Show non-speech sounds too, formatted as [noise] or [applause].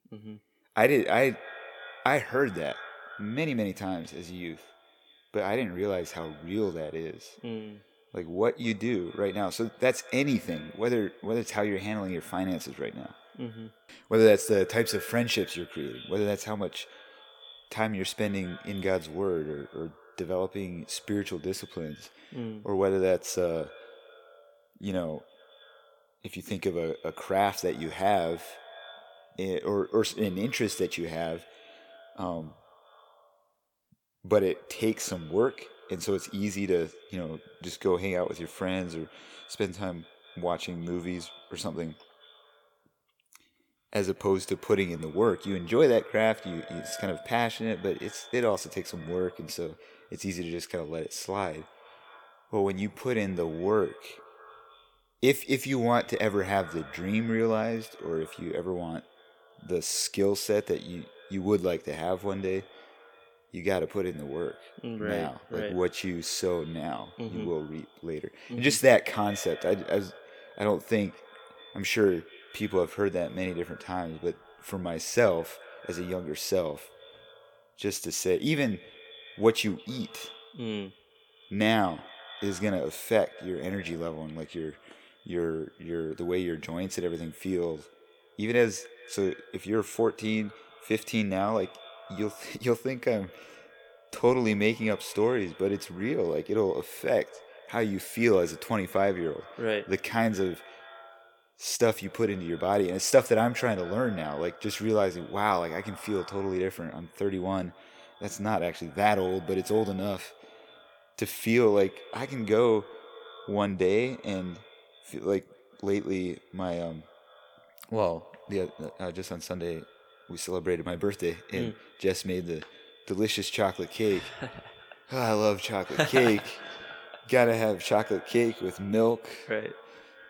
i did i i heard that many many times as a youth but i didn't realize how real that is mm. like what you do right now so that's anything whether whether it's how you're handling your finances right now. Mm-hmm. whether that's the types of friendships you're creating whether that's how much time you're spending in god's word or, or developing spiritual disciplines mm. or whether that's uh you know. If you think of a, a craft that you have or, or an interest that you have, um, but it takes some work. And so it's easy to you know just go hang out with your friends or spend time watching movies or something, as opposed to putting in the work. You enjoy that craft, you it's kind of passionate, but it's it also takes some work. And so it's easy to just kind of let it slide. Well, when you put in the work, if, if you want to ever have the dream realized or if you ever want the skill set that you you would like to have one day, you got to put in the work mm-hmm. now. Right. Like right. what you sow now, mm-hmm. you will reap later. Mm-hmm. And just that concept. I, I, I don't think – I'm sure people have heard that many different times. But for myself as a younger self, just to say – even what you eat mm. now is going to affect your energy level and like your – your, your, the way your joints and everything feels. Even as, so if you're 14, 15 now, like you'll, th- you'll think I'm totally making up stories, but it's real. Like it'll affect how you feel as a 25 year old. Right. The kinds of stuff you put into your body. And it's stuff that I'm trying to learn now. Like just realizing, wow, like I can feel totally different. I'm 31. That's not actually that old, but it's old enough to feel like I can go one day and, like lately my um well, yeah uh, just on Sunday, we celebrated my birthday and mm. Jess made the delicious chocolate cake. [laughs] oh, I love chocolate cake. [laughs] gotta have chocolate cake with milk right